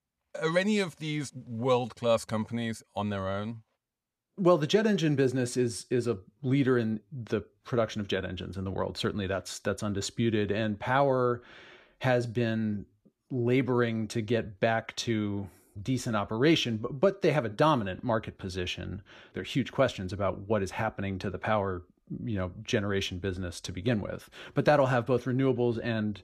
Are any of these world-class companies on their own? Well, the jet engine business is is a leader in the production of jet engines in the world. Certainly that's that's undisputed and power has been laboring to get back to decent operation, but, but they have a dominant market position. There are huge questions about what is happening to the power, you know, generation business to begin with. But that'll have both renewables and,